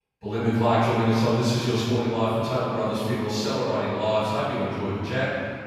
Belinda Clark joining us on This Is Your Sporting Life for Tobin Brothers Funeral, celebrating lives. Hope you enjoyed the chat.